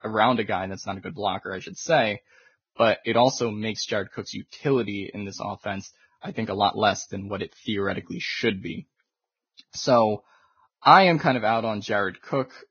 around a guy that's not a good blocker, I should say. But it also makes Jared Cook's utility in this offense, I think, a lot less than what it theoretically should be. So. I am kind of out on Jared Cook.